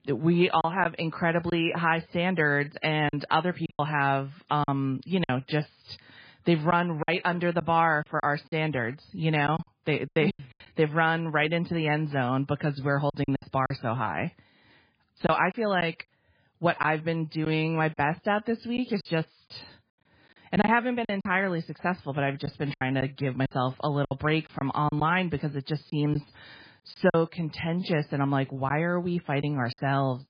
we all have incredibly high standards and other people have um you know just they've run right under the bar for our standards you know they they they've run right into the end zone because we're holding this bar so high so i feel like what i've been doing my best at this week is just and i haven't been entirely successful but i've just been trying to give myself a little break from online because it just seems so contentious and i'm like why are we fighting ourselves